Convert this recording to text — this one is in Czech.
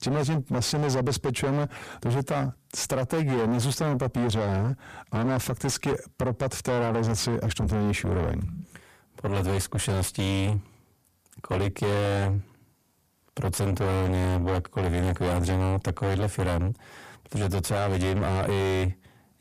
Tímhle tím vlastně my zabezpečujeme to, že ta strategie nezůstane na papíře, ne, ale má fakticky propad v té realizaci až na to nejnižší úroveň. Podle tvojich zkušeností, kolik je procentuálně nebo jakkoliv jinak vyjádřeno takovýhle firem, protože to, co já vidím a i